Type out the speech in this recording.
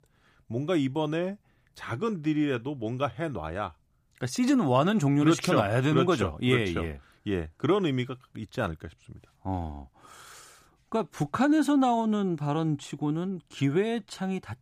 뭔가 이번에 작은 딜이라도 뭔가 해 놔야. 그니까 시즌 1은 종료를 그렇죠. 시켜 놔야 되는 그렇죠. 거죠. 그렇죠. 예, 예. 예. 그런 의미가 있지 않을까 싶습니다. 어. 그러니까 북한에서 나오는 발언 치고는 기회의 창이